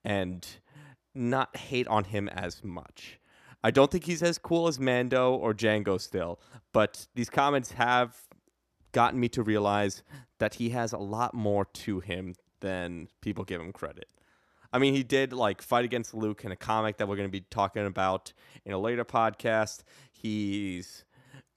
and not hate on him as much. I don't think he's as cool as Mando or Django still, but these comments have gotten me to realize that he has a lot more to him than people give him credit. I mean, he did like Fight Against Luke in a comic that we're going to be talking about in a later podcast. He's